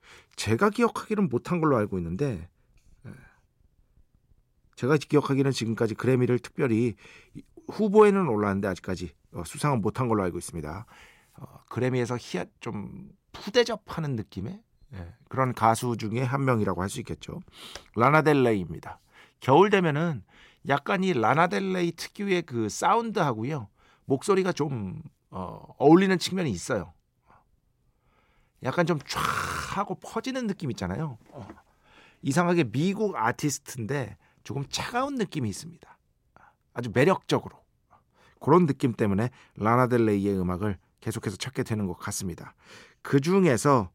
제가 기억하기는 못한 걸로 알고 있는데, 제가 기억하기는 지금까지 그래미를 특별히 후보에는 올랐는데 아직까지 수상은 못한 걸로 알고 있습니다. 어, 그래미에서 히좀 푸대접하는 느낌의 네. 그런 가수 중에 한 명이라고 할수 있겠죠. 라나델레이입니다. 겨울 되면은 약간 이 라나델레이 특유의 그 사운드하고요. 목소리가 좀 어, 어울리는 측면이 있어요. 약간 좀촤 하고 퍼지는 느낌 있잖아요. 이상하게 미국 아티스트인데 조금 차가운 느낌이 있습니다. 아주 매력적으로. 그런 느낌 때문에, 라나델레이의 음악을 계속해서 찾게 되는 것 같습니다. 그 중에서,